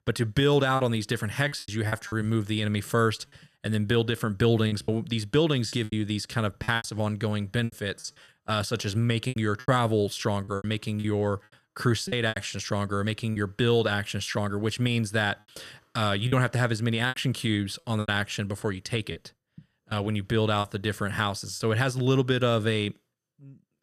But to build out on these different hexes, you have to remove the enemy first and then build different buildings. But these buildings give you these kind of passive ongoing benefits, uh, such as making your travel stronger, or making your crusade action stronger, or making your build action stronger, which means that uh, you don't have to have as many action cubes on that action before you take it uh, when you build out the different houses. So it has a little bit of a.